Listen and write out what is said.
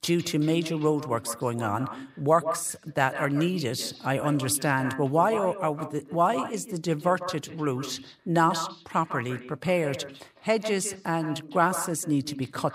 due to major roadworks going on? Works that are needed, I understand. But why are we the, why is the diverted route not? properly prepared hedges and grasses need to be cut